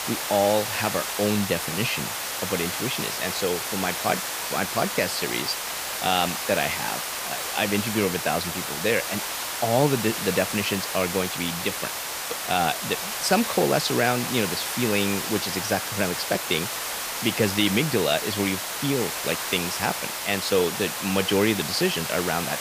we all have our own definition of what intuition is. And so for my pod, for my podcast series um, that I have, uh, I've interviewed over a thousand people there, and all the, de- the definitions are going to be different. Uh, the, some coalesce around, you know, this feeling, which is exactly what I'm expecting because the amygdala is where you feel like things happen. And so the majority of the decisions are around that